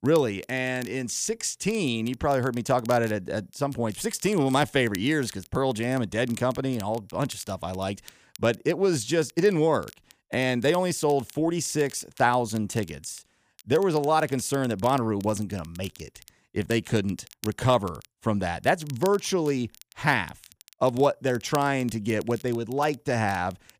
Really, and in sixteen, you probably heard me talk about it at, at some point. Sixteen was my favorite years because Pearl Jam and Dead and Company and all bunch of stuff I liked. But it was just it didn't work, and they only sold forty six thousand tickets. There was a lot of concern that Bonnaroo wasn't going to make it if they couldn't recover from that. That's virtually half of what they're trying to get. What they would like to have